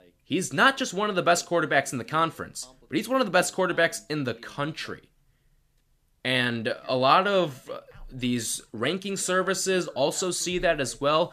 He's not just one of the best quarterbacks in the conference, but he's one of the best quarterbacks in the country. And a lot of these ranking services also see that as well,